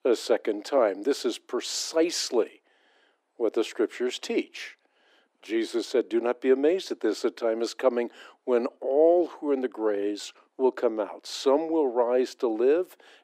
a second time. This is precisely. What the scriptures teach, Jesus said, "Do not be amazed at this. The time is coming when all who are in the graves will come out. Some will rise to live,